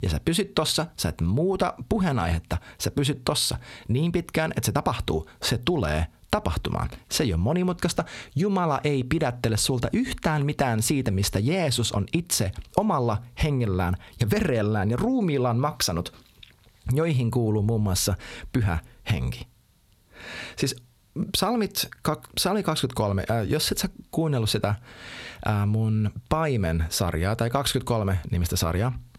Ja sä pysyt tossa, sä et muuta puheenaihetta, sä pysyt tossa niin pitkään, että se tapahtuu, se tulee tapahtumaan. Se ei ole monimutkaista. Jumala ei pidättele sulta yhtään mitään siitä, mistä Jeesus on itse omalla hengellään ja verellään ja ruumiillaan maksanut, joihin kuuluu muun muassa pyhä henki. Siis Salmit, salmi 23, jos et sä kuunnellut sitä, mun Paimen sarjaa, tai 23 nimistä sarjaa,